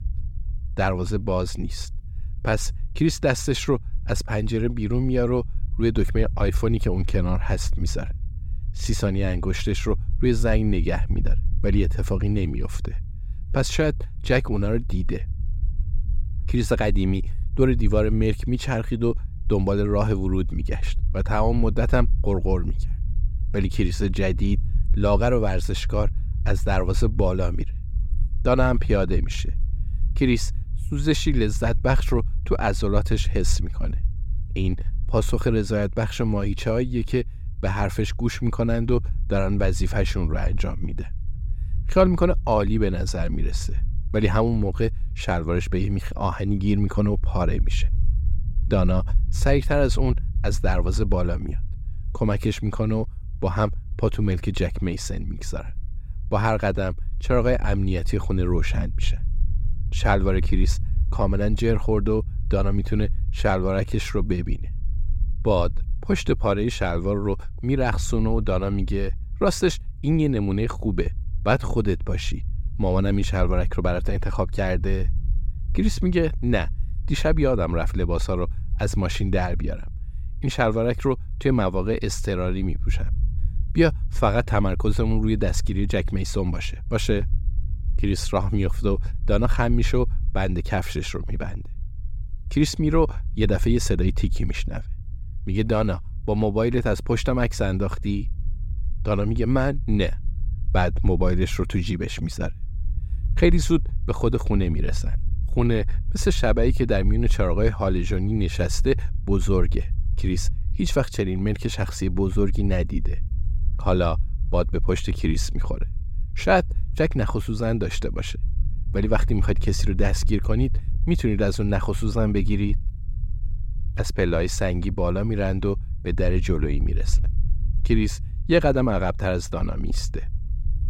دروازه باز نیست پس کریس دستش رو از پنجره بیرون میار و روی دکمه آیفونی که اون کنار هست میذاره سی ثانیه انگشتش رو روی زنگ نگه میداره ولی اتفاقی نمیافته. پس شاید جک اونا رو دیده کریس قدیمی دور دیوار مرک میچرخید و دنبال راه ورود میگشت و تمام مدتم قرقر میکرد ولی کریس جدید لاغر و ورزشکار از دروازه بالا میره دانا هم پیاده میشه کریس سوزشی لذت بخش رو تو ازولاتش حس میکنه. این پاسخ رضایت بخش ماهیچه که به حرفش گوش میکنند و دارن وظیفهشون رو انجام میده. خیال میکنه عالی به نظر میرسه ولی همون موقع شلوارش به یه میخ آهنی گیر میکنه و پاره میشه. دانا سریعتر از اون از دروازه بالا میاد. کمکش میکنه و با هم پا تو ملک جک میسن میگذاره با هر قدم چراغ امنیتی خونه روشن میشه. شلوار کریس کاملا جر خورد و دانا میتونه شلوارکش رو ببینه. باد پشت پاره شلوار رو میرخصونه و دانا میگه راستش این یه نمونه خوبه. بعد خودت باشی. مامانم این شلوارک رو برات انتخاب کرده؟ کریس میگه نه. دیشب یادم رفت لباسا رو از ماشین در بیارم. این شلوارک رو توی مواقع استراری میپوشم. بیا فقط تمرکزمون روی دستگیری جک میسون باشه. باشه؟ کریس راه میفته و دانا خم میشه و بند کفشش رو میبنده. کریس میرو یه دفعه یه صدای تیکی میشنوه. میگه دانا با موبایلت از پشتم عکس انداختی؟ دانا میگه من نه. بعد موبایلش رو تو جیبش میذاره. خیلی زود به خود خونه میرسن. خونه مثل شبایی که در میون چراغای حال جانی نشسته بزرگه. کریس هیچ وقت چنین ملک شخصی بزرگی ندیده. حالا باد به پشت کریس میخوره. شاید چک نخصوزن داشته باشه ولی وقتی میخواید کسی رو دستگیر کنید میتونید از اون نخصوزن بگیرید از پلای سنگی بالا میرند و به در جلویی میرسند کریس یه قدم عقبتر از دانا میسته